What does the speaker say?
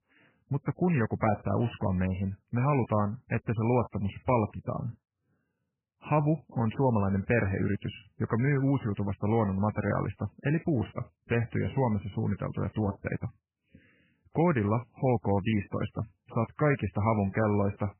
mutta kun joku päättää uskoa meihin, me halutaan, että se luottamus palkitaan. Havu on suomalainen perheyritys, joka myy uusiutuvasta luonnon materiaalista, eli puusta, tehtyjä Suomessa suunniteltuja tuotteita. Koodilla HK15 saat kaikista havun kelloista,